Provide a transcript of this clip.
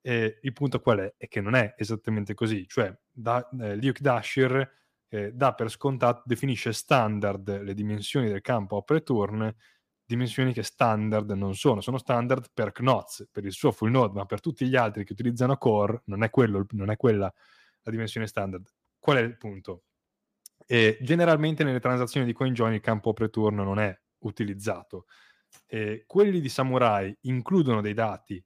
E il punto qual è? È che non è esattamente così: cioè da, eh, Luke Dashir eh, da per scontato, definisce standard le dimensioni del campo a pre Dimensioni che standard non sono, sono standard per Knots, per il suo full node, ma per tutti gli altri che utilizzano Core non è, quello, non è quella la dimensione standard. Qual è il punto? E generalmente, nelle transazioni di CoinJoin il campo pre-turno non è utilizzato, e quelli di Samurai includono dei dati